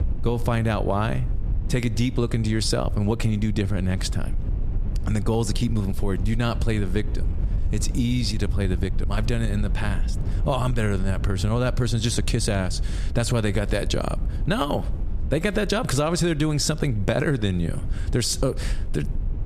go find out why Take a deep look into yourself and what can you do different next time? And the goal is to keep moving forward. Do not play the victim. It's easy to play the victim. I've done it in the past. Oh, I'm better than that person. Oh, that person's just a kiss ass. That's why they got that job. No, they got that job because obviously they're doing something better than you. They're so, they're,